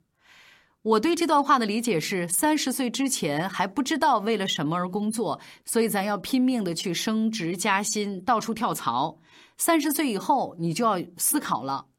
我对这段话的理解是：三十岁之前还不知道为了什么而工作，所以咱要拼命的去升职加薪，到处跳槽。三十岁以后，你就要思考了